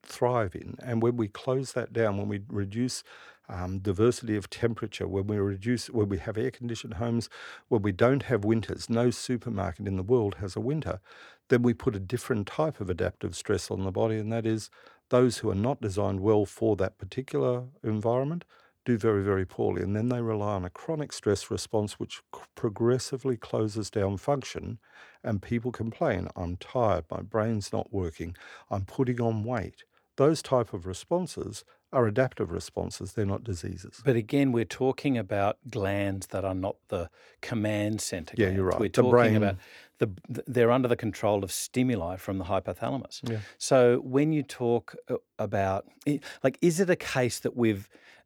thrive in. And when we close that down, when we reduce um, diversity of temperature. When we reduce, when we have air-conditioned homes, when we don't have winters, no supermarket in the world has a winter. Then we put a different type of adaptive stress on the body, and that is, those who are not designed well for that particular environment do very, very poorly, and then they rely on a chronic stress response, which progressively closes down function, and people complain, "I'm tired, my brain's not working, I'm putting on weight." Those type of responses. Are adaptive responses, they're not diseases. But again, we're talking about glands that are not the command center. Glands. Yeah, you're right. We're the talking brain. about the, they're under the control of stimuli from the hypothalamus. Yeah. So when you talk about, like, is it a case that, we've,